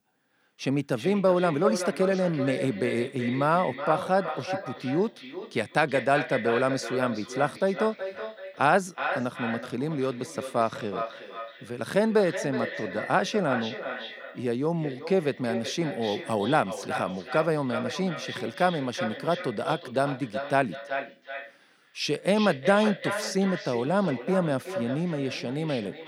שמתהווים בעולם, ולא להסתכל עליהם באימה או פחד או שיפוטיות, כי אתה גדלת בעולם מסוים והצלחת איתו, אז אנחנו מתחילים להיות בשפה אחרת. ולכן בעצם התודעה שלנו, היא היום מורכבת מאנשים, או העולם, סליחה, מורכב היום מאנשים, שחלקם הם מה שנקרא תודעה קדם דיגיטלית. שהם עדיין תופסים את העולם על פי המאפיינים הישנים האלה.